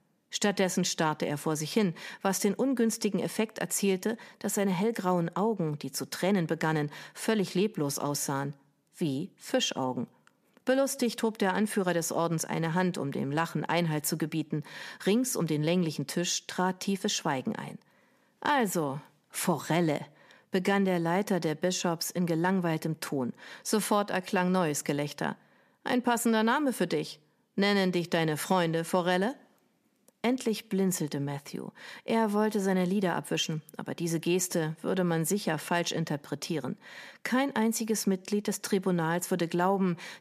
Stattdessen starrte er vor sich hin, was den ungünstigen Effekt erzielte, dass seine hellgrauen Augen, die zu Tränen begannen, völlig leblos aussahen, wie Fischaugen. Belustigt hob der Anführer des Ordens eine Hand, um dem Lachen Einhalt zu gebieten. Rings um den länglichen Tisch trat tiefes Schweigen ein. Also Forelle begann der Leiter der Bischofs in gelangweiltem Ton. Sofort erklang neues Gelächter. Ein passender Name für dich. Nennen dich deine Freunde, Forelle? Endlich blinzelte Matthew. Er wollte seine Lieder abwischen, aber diese Geste würde man sicher falsch interpretieren. Kein einziges Mitglied des Tribunals würde glauben,